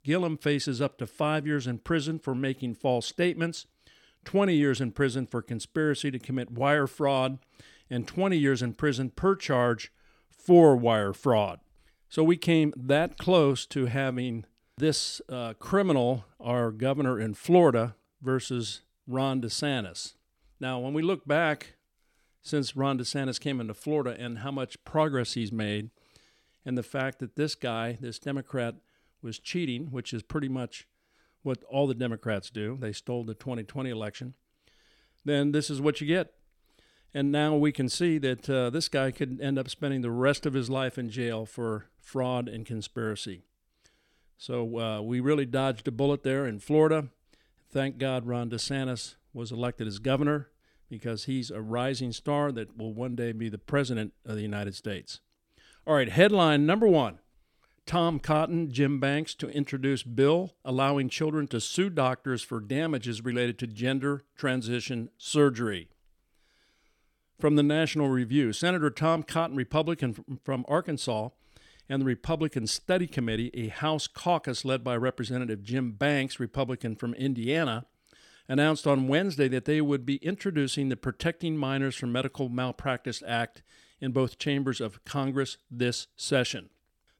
Gillum faces up to 5 years in prison for making false statements 20 years in prison for conspiracy to commit wire fraud, and 20 years in prison per charge for wire fraud. So, we came that close to having this uh, criminal, our governor in Florida, versus Ron DeSantis. Now, when we look back since Ron DeSantis came into Florida and how much progress he's made, and the fact that this guy, this Democrat, was cheating, which is pretty much what all the Democrats do, they stole the 2020 election, then this is what you get. And now we can see that uh, this guy could end up spending the rest of his life in jail for fraud and conspiracy. So uh, we really dodged a bullet there in Florida. Thank God Ron DeSantis was elected as governor because he's a rising star that will one day be the president of the United States. All right, headline number one. Tom Cotton, Jim Banks to introduce bill allowing children to sue doctors for damages related to gender transition surgery. From the National Review, Senator Tom Cotton, Republican from Arkansas, and the Republican Study Committee, a House caucus led by Representative Jim Banks, Republican from Indiana, announced on Wednesday that they would be introducing the Protecting Minors from Medical Malpractice Act in both chambers of Congress this session.